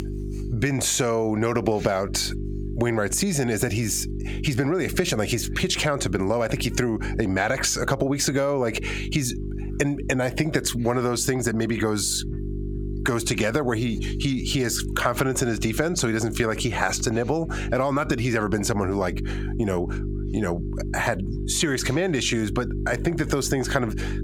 been so notable about Wainwright's season is that he's he's been really efficient. Like his pitch counts have been low. I think he threw a Maddox a couple weeks ago. Like he's and and I think that's one of those things that maybe goes. Goes together where he, he he has confidence in his defense, so he doesn't feel like he has to nibble at all. Not that he's ever been someone who like you know you know had serious command issues, but I think that those things kind of